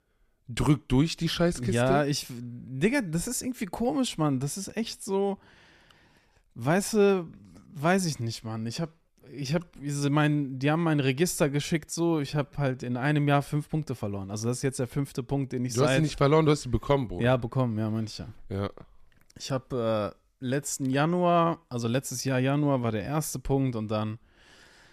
Drückt durch die Scheißkiste? Ja, ich, Digga, das ist irgendwie komisch, Mann. Das ist echt so, weiße, weiß ich nicht, Mann. Ich hab, ich hab, die haben mein Register geschickt so, ich hab halt in einem Jahr fünf Punkte verloren. Also das ist jetzt der fünfte Punkt, den ich so Du seid. hast sie nicht verloren, du hast sie bekommen, Bruder. Ja, bekommen, ja, meinte ich ja. Ja. Ich hab äh, letzten Januar, also letztes Jahr Januar war der erste Punkt und dann